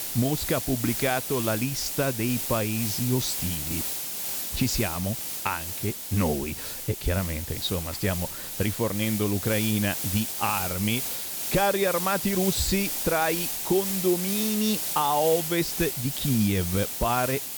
mosca.it Pubblicato la lista dei paesi ostili. Ci siamo anche noi. E chiaramente, insomma, stiamo rifornendo l'Ucraina di armi. Carri armati russi tra i condomini a ovest di Kiev, pare